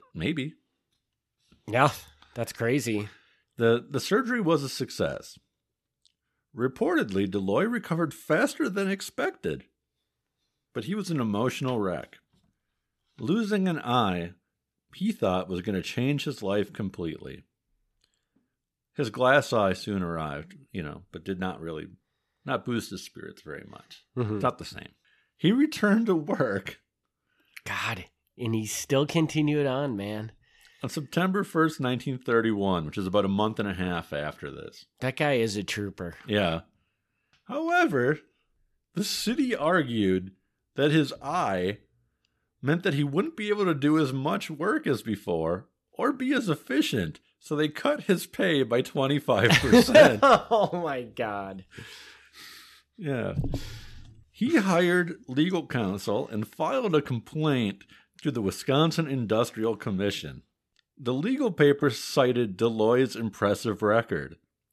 maybe yeah, that's crazy. the The surgery was a success. Reportedly, Deloy recovered faster than expected, but he was an emotional wreck. Losing an eye, he thought, was going to change his life completely. His glass eye soon arrived, you know, but did not really, not boost his spirits very much. Mm-hmm. It's not the same. He returned to work. God, and he still continued on, man. On September 1st, 1931, which is about a month and a half after this. That guy is a trooper. Yeah. However, the city argued that his eye meant that he wouldn't be able to do as much work as before or be as efficient. So they cut his pay by 25%. oh my God. Yeah. He hired legal counsel and filed a complaint to the Wisconsin Industrial Commission. The legal papers cited Deloitte's impressive record